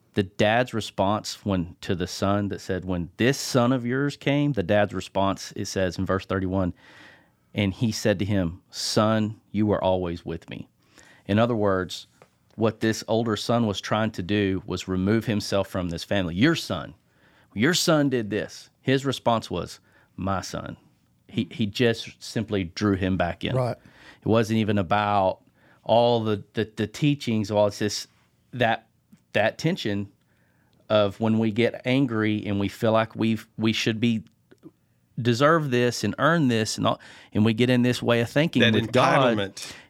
The dad's response when to the son that said, When this son of yours came, the dad's response, it says in verse thirty-one, and he said to him, Son, you are always with me. In other words, what this older son was trying to do was remove himself from this family. Your son. Your son did this. His response was, My son. He he just simply drew him back in. Right. It wasn't even about all the the, the teachings, all this, that. That tension of when we get angry and we feel like we've we should be deserve this and earn this and all, and we get in this way of thinking That with entitlement. God,